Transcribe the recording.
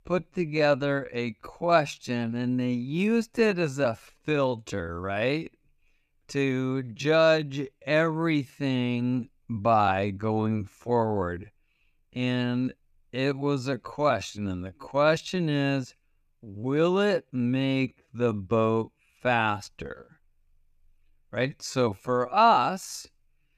put together a question and they used it as a filter, right? To judge everything by going forward. And it was a question. And the question is, Will it make the boat faster? Right. So, for us,